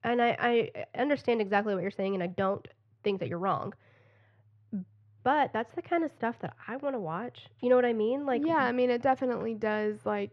and i i understand exactly what you're saying and i don't think that you're wrong but that's the kind of stuff that i want to watch you know what i mean like yeah i mean it definitely does